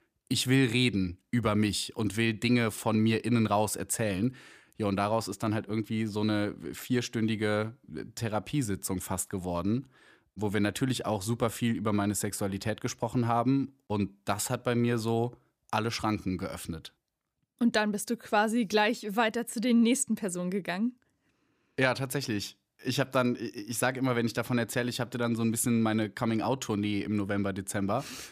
ich will reden über mich und will Dinge von mir innen raus erzählen. Ja, und daraus ist dann halt irgendwie so eine vierstündige Therapiesitzung fast geworden, wo wir natürlich auch super viel über meine Sexualität gesprochen haben. Und das hat bei mir so alle Schranken geöffnet. Und dann bist du quasi gleich weiter zu den nächsten Personen gegangen. Ja, tatsächlich. Ich habe dann, ich sage immer, wenn ich davon erzähle, ich hatte dann so ein bisschen meine Coming-Out-Tournee im November, Dezember